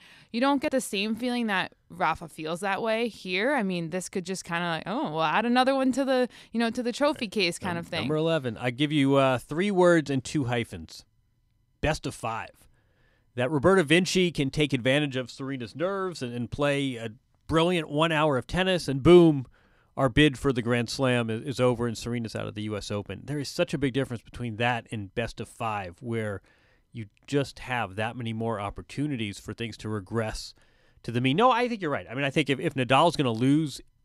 you don't get the same feeling that Rafa feels that way here. I mean, this could just kind of like, oh, well, add another one to the you know to the trophy right. case kind number, of thing. Number eleven. I give you uh, three words and two hyphens. Best of five that Roberta Vinci can take advantage of Serena's nerves and, and play a brilliant one hour of tennis and boom, our bid for the Grand Slam is over and Serena's out of the U.S. Open. There is such a big difference between that and best of five, where you just have that many more opportunities for things to regress to the mean. No, I think you're right. I mean, I think if, if Nadal's going to lose,